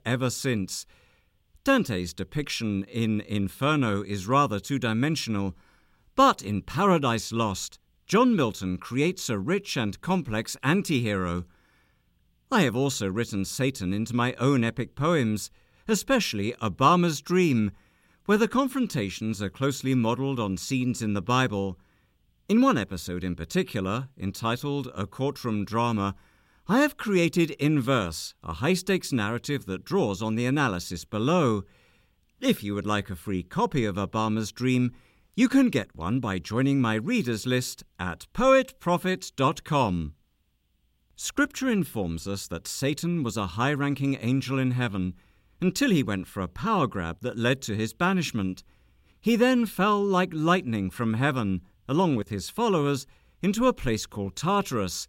ever since. Dante's depiction in Inferno is rather two dimensional, but in Paradise Lost, John Milton creates a rich and complex anti hero. I have also written Satan into my own epic poems, especially Obama's Dream where the confrontations are closely modelled on scenes in the Bible. In one episode in particular, entitled A Courtroom Drama, I have created In Verse, a high-stakes narrative that draws on the analysis below. If you would like a free copy of Obama's Dream, you can get one by joining my readers list at poetprophet.com. Scripture informs us that Satan was a high-ranking angel in heaven... Until he went for a power grab that led to his banishment. He then fell like lightning from heaven, along with his followers, into a place called Tartarus.